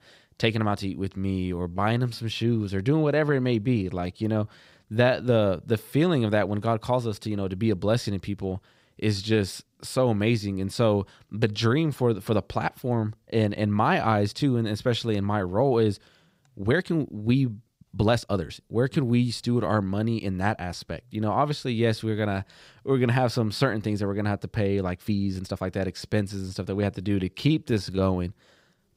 taking them out to eat with me or buying them some shoes or doing whatever it may be like you know that the the feeling of that when god calls us to you know to be a blessing to people is just so amazing and so the dream for the, for the platform and in my eyes too and especially in my role is where can we Bless others, where can we steward our money in that aspect? you know obviously yes we're gonna we're gonna have some certain things that we're gonna have to pay like fees and stuff like that expenses and stuff that we have to do to keep this going,